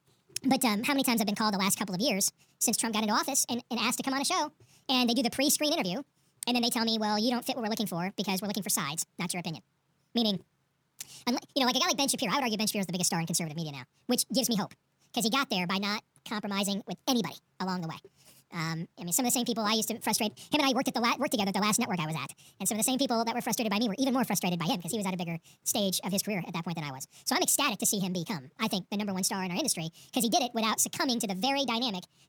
But um, how many times I've been called the last couple of years since Trump got into office and and asked to come on a show. And they do the pre screen interview. And then they tell me, well, you don't fit what we're looking for because we're looking for sides, not your opinion. Meaning, you know, like a guy like Ben Shapiro, I would argue Ben Shapiro is the biggest star in conservative media now, which gives me hope because he got there by not compromising with anybody along the way. Um, I mean, some of the same people I used to frustrate him and I worked at the la- worked together at the last network I was at, and some of the same people that were frustrated by me were even more frustrated by him because he was at a bigger stage of his career at that point than I was. So I'm ecstatic to see him become, I think, the number one star in our industry because he did it without succumbing to the very dynamic